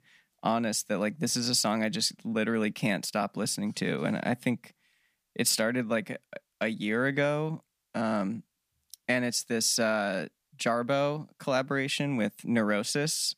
honest that like this is a song I just literally can't stop listening to, and I think it started like a, a year ago. Um, and it's this uh, Jarbo collaboration with Neurosis,